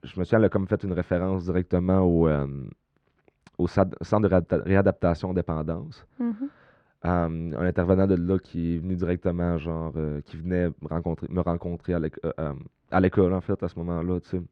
je me suis dit, elle a comme fait une référence directement au. Au centre de réadaptation en dépendance. Mm-hmm. Um, un intervenant de là qui est venu directement, genre euh, qui venait me rencontrer, me rencontrer à, l'é- euh, à l'école en fait à ce moment-là. T'sais.